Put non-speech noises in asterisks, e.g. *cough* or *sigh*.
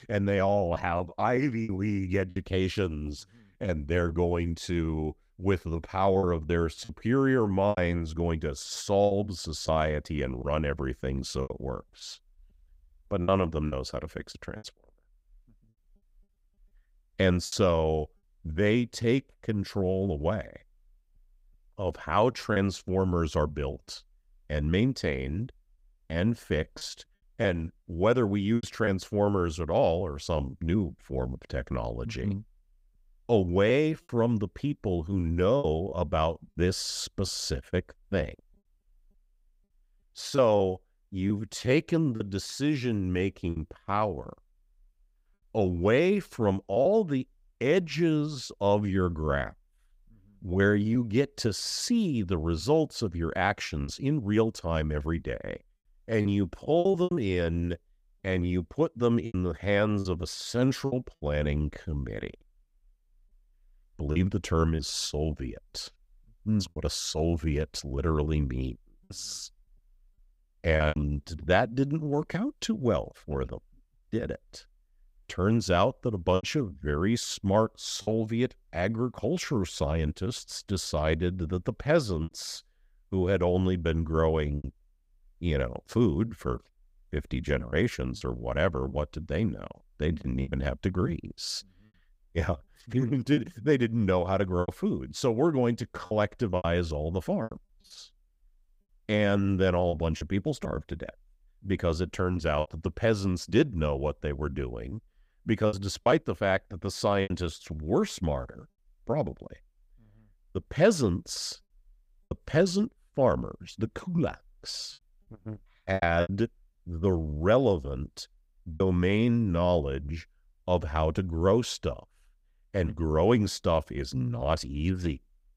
And they all have Ivy League educations. And they're going to. With the power of their superior minds, going to solve society and run everything so it works. But none of them knows how to fix a transformer. Mm-hmm. And so they take control away of how transformers are built and maintained and fixed. And whether we use transformers at all or some new form of technology. Mm-hmm. Away from the people who know about this specific thing. So you've taken the decision making power away from all the edges of your graph, where you get to see the results of your actions in real time every day, and you pull them in and you put them in the hands of a central planning committee. Believe the term is Soviet. That's what a Soviet literally means. And that didn't work out too well for them, did it? Turns out that a bunch of very smart Soviet agriculture scientists decided that the peasants who had only been growing, you know, food for 50 generations or whatever, what did they know? They didn't even have degrees. Yeah, *laughs* they didn't know how to grow food, so we're going to collectivize all the farms, and then all a bunch of people starve to death because it turns out that the peasants did know what they were doing because, despite the fact that the scientists were smarter, probably mm-hmm. the peasants, the peasant farmers, the kulaks had mm-hmm. the relevant domain knowledge of how to grow stuff. And growing stuff is not easy.